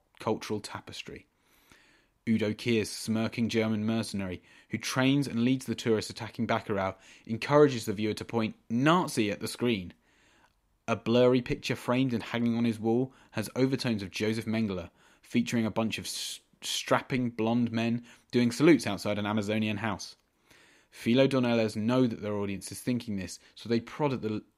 cultural tapestry udo kier's smirking german mercenary who trains and leads the tourists attacking baccarat encourages the viewer to point nazi at the screen a blurry picture framed and hanging on his wall has overtones of Joseph Mengele, featuring a bunch of s- strapping blonde men doing salutes outside an Amazonian house. Filo Donellas know that their audience is thinking this, so they prod at the